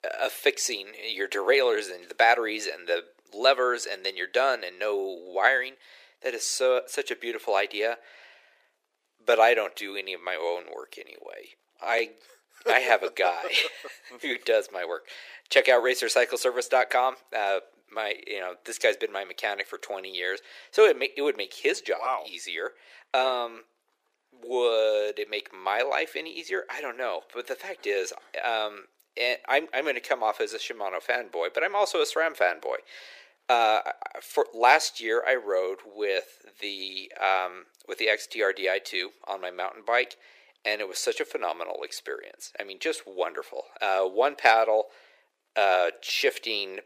affixing your derailers and the batteries and the levers and then you're done and no wiring, that is so, such a beautiful idea. But I don't do any of my own work anyway. I. I have a guy who does my work. Check out racercycleservice.com. Uh, my, you know, this guy's been my mechanic for twenty years. So it ma- it would make his job wow. easier. Um, would it make my life any easier? I don't know. But the fact is, um, and I'm I'm going to come off as a Shimano fanboy, but I'm also a SRAM fanboy. Uh, for last year, I rode with the um, with the XTR Di2 on my mountain bike. And it was such a phenomenal experience. I mean, just wonderful. Uh, one paddle uh, shifting